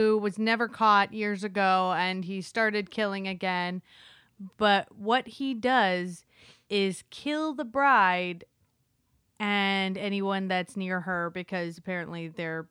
was never caught years ago, and he started killing again. But what he does is kill the bride and anyone that's near her, because apparently their